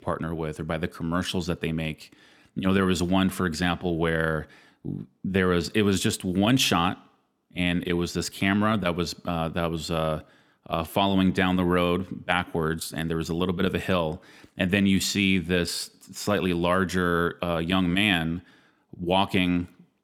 partner with or by the commercials that they make you know there was one for example where there was it was just one shot and it was this camera that was uh, that was uh, uh, following down the road backwards and there was a little bit of a hill and then you see this slightly larger uh, young man walking